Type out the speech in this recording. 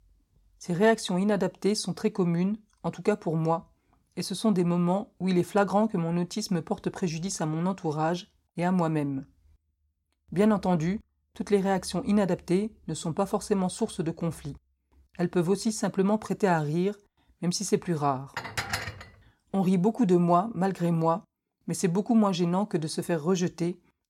Ces réactions inadaptées sont très communes, en tout cas pour moi et ce sont des moments où il est flagrant que mon autisme porte préjudice à mon entourage et à moi-même. Bien entendu, toutes les réactions inadaptées ne sont pas forcément source de conflits elles peuvent aussi simplement prêter à rire, même si c'est plus rare. On rit beaucoup de moi, malgré moi, mais c'est beaucoup moins gênant que de se faire rejeter,